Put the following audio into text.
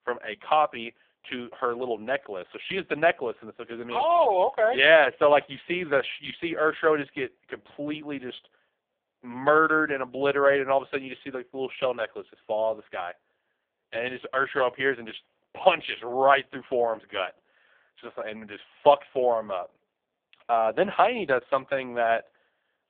from a copy to her little necklace, so she's the necklace in this book. Because I mean, oh okay, yeah. So like you see the sh- you see Urshro just get completely just murdered and obliterated, and all of a sudden you just see like the little shell necklace just fall out of the sky. And then just Urshiro appears and just punches right through Forum's gut. It's just and just fucks Forum up. Uh, then Heine does something that